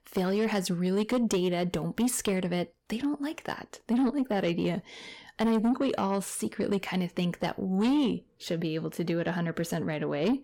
failure has really good data, don't be scared of it. They don't like that. They don't like that idea. And I think we all secretly kind of think that we should be able to do it 100% right away.